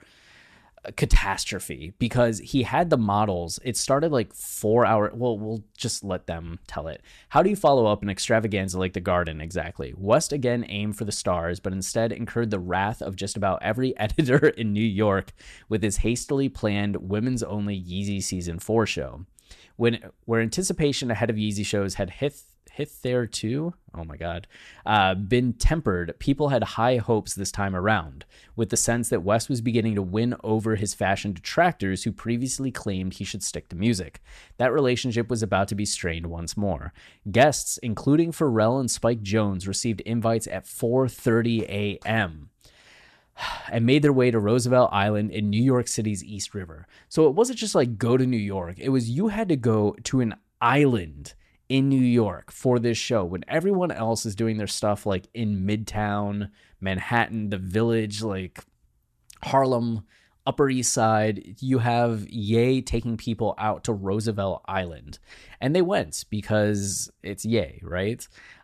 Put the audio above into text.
catastrophe because he had the models. It started like four hour. Well, we'll just let them tell it. How do you follow up an extravaganza like the Garden? Exactly, West again aimed for the stars, but instead incurred the wrath of just about every editor in New York with his hastily planned women's only Yeezy Season Four show. When where anticipation ahead of Yeezy shows had hit. Hitherto, there too. Oh my god. Uh, been tempered. People had high hopes this time around, with the sense that West was beginning to win over his fashion detractors who previously claimed he should stick to music. That relationship was about to be strained once more. Guests, including Pharrell and Spike Jones, received invites at 4:30 a.m. and made their way to Roosevelt Island in New York City's East River. So it wasn't just like go to New York, it was you had to go to an island in new york for this show when everyone else is doing their stuff like in midtown manhattan the village like harlem upper east side you have yay taking people out to roosevelt island and they went because it's yay right uh,